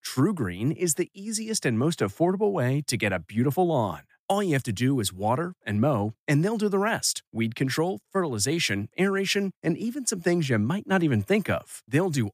True Green is the easiest and most affordable way to get a beautiful lawn. All you have to do is water and mow, and they'll do the rest: weed control, fertilization, aeration, and even some things you might not even think of. They'll do